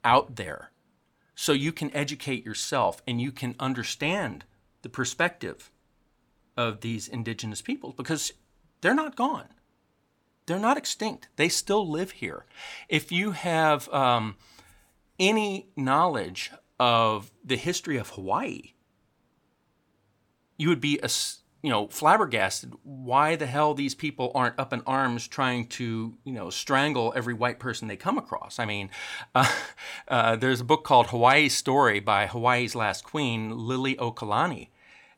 out there so you can educate yourself and you can understand the perspective of these indigenous people because they're not gone they're not extinct they still live here if you have um, any knowledge of the history of hawaii you would be a you know, flabbergasted, why the hell these people aren't up in arms trying to, you know, strangle every white person they come across? I mean, uh, uh, there's a book called Hawaii's Story by Hawaii's Last Queen, Lily Okalani.